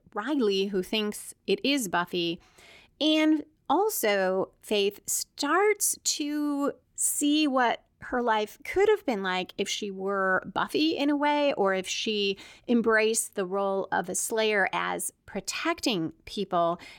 Riley, who thinks it is Buffy. And also, Faith starts to see what her life could have been like if she were Buffy in a way, or if she embraced the role of a slayer as protecting people